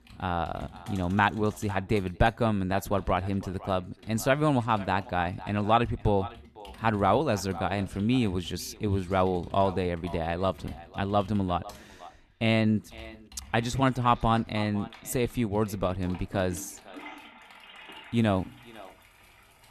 you know, Matt Wilsey had David Beckham, and that's what brought him to the club. And so everyone will have that guy. And a lot of people had Raul as their guy. And for me, it was just it was Raul all day, every day. I loved him. I loved him a lot. And I just wanted to hop on and say a few words about him because, you know